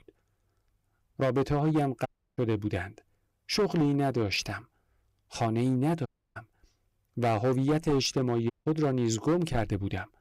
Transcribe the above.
رابطه هایم قطع شده بودند. شغلی نداشتم. خانه نداشتم. و هویت اجتماعی خود را نیز گم کرده بودم.